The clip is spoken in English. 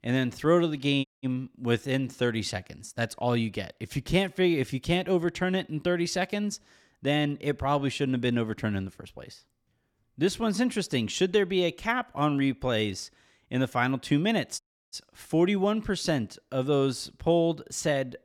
and then throw to the game within 30 seconds. That's all you get. If you can't figure if you can't overturn it in 30 seconds, then it probably shouldn't have been overturned in the first place. This one's interesting. Should there be a cap on replays in the final two minutes? Forty-one percent of those polled said